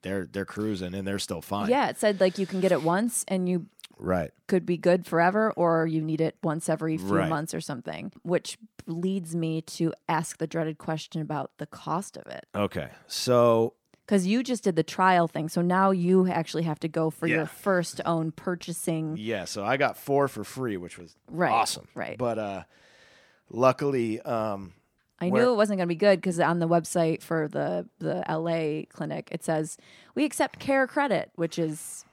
they're they're cruising and they're still fine yeah it said like you can get it once and you Right. Could be good forever, or you need it once every few right. months or something, which leads me to ask the dreaded question about the cost of it. Okay. So, because you just did the trial thing. So now you actually have to go for yeah. your first own purchasing. Yeah. So I got four for free, which was right. awesome. Right. But uh, luckily, um, I where... knew it wasn't going to be good because on the website for the, the LA clinic, it says we accept care credit, which is.